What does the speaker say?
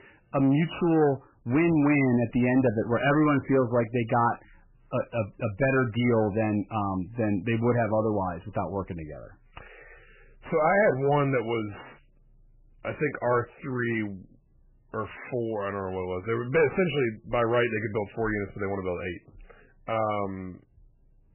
a mutual win-win at the end of it where everyone feels like they got a, a, a better deal than um than they would have otherwise without working together. So I had one that was I think R3 or 4, I don't know what it was. They were but essentially by right they could build 4 units but they want to build 8. Um